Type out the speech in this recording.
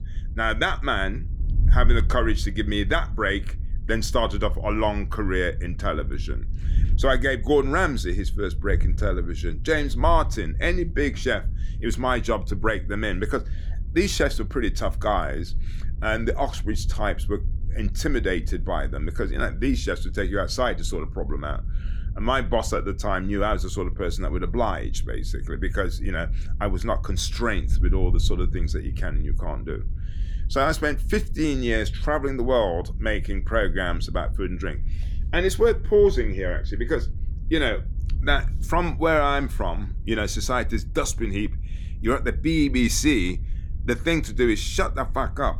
Now, that man having the courage to give me that break then started off a long career in television. So I gave Gordon Ramsay his first break in television, James Martin, any big chef. It was my job to break them in because these chefs were pretty tough guys and the Oxbridge types were intimidated by them because you know, these chefs would take you outside to sort a problem out and my boss at the time knew i was the sort of person that would oblige basically because you know i was not constrained with all the sort of things that you can and you can't do so i spent 15 years traveling the world making programs about food and drink and it's worth pausing here actually because you know that from where i'm from you know society's dustbin heap you're at the bbc the thing to do is shut the fuck up